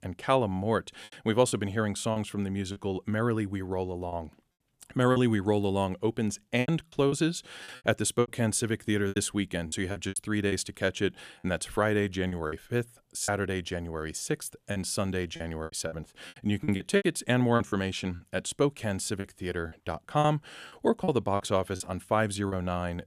and Callum Mort. We've also been hearing songs from the musical Merrily We Roll Along. Primarily, we roll along opens and closes at the Spokane Civic Theater this weekend, so you have just three days to catch it, and that's Friday, January 5th, Saturday, January 6th, and Sunday, January 7th. And you can get tickets and more information at SpokaneCivicTheater.com or call the box office on 509